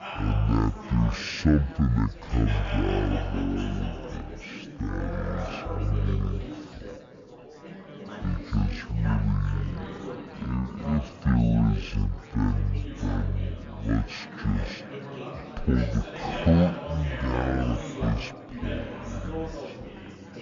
and that there's something that comes out of all of this that is meaningful. Because really, if there isn't, then then let's just pull the curtain down at this point. What do you say?